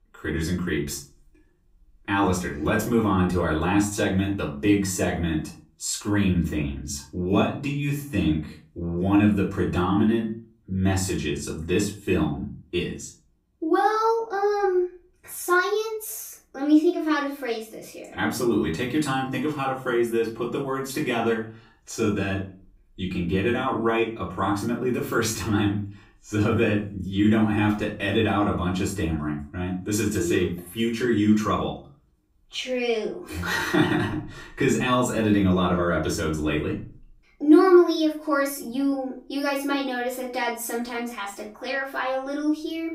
Critters and Creeps. Alistair, let's move on to our last segment, the big segment, Scream Themes. What do you think one of the predominant Messages of this film is? Well, um, science. Let me think of how to phrase this here. Absolutely. Take your time. Think of how to phrase this. Put the words together so that you can get it out right approximately the first time so that you don't have to edit out a bunch of stammering, right? This is to yep. save future you trouble. True. Because Al's editing a lot of our episodes lately normally of course you you guys might notice that dad sometimes has to clarify a little here